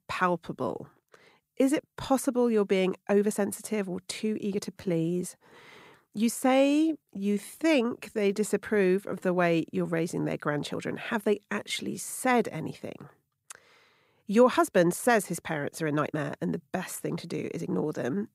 palpable. Is it possible you're being oversensitive or too eager to please? You say you think they disapprove of the way you're raising their grandchildren. Have they actually said anything? Your husband says his parents are a nightmare, and the best thing to do is ignore them.